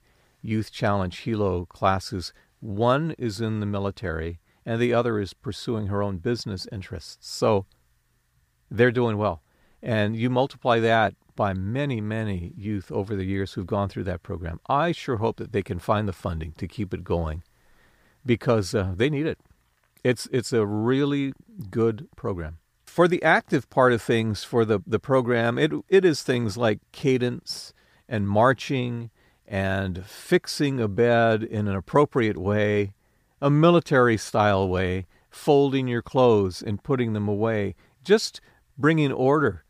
Youth Challenge Hilo classes. One is in the military and the other is pursuing her own business interests. So they're doing well. And you multiply that by many, many youth over the years who've gone through that program. I sure hope that they can find the funding to keep it going because uh, they need it. It's, it's a really good program for the active part of things for the, the program it, it is things like cadence and marching and fixing a bed in an appropriate way a military style way folding your clothes and putting them away just bringing order